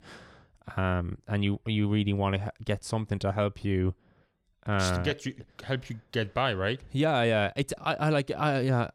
um, and you you really want to ha- get something to help you uh, just to get you help you get by, right? Yeah, yeah. It's I, I like I yeah.